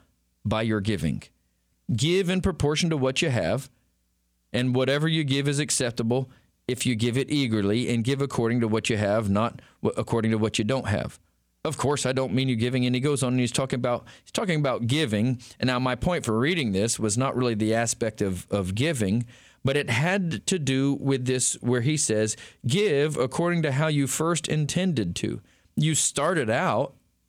by your giving. Give in proportion to what you have, and whatever you give is acceptable if you give it eagerly and give according to what you have, not according to what you don't have. Of course I don't mean you giving and he goes on and he's talking about he's talking about giving and now my point for reading this was not really the aspect of of giving but it had to do with this where he says give according to how you first intended to you started out